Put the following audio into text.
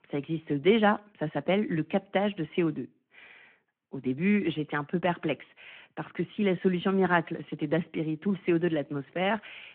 Ça existe déjà. Ça s'appelle le captage de CO2. Au début, j'étais un peu perplexe, parce que si la solution miracle, c'était d'aspirer tout le CO2 de l'atmosphère,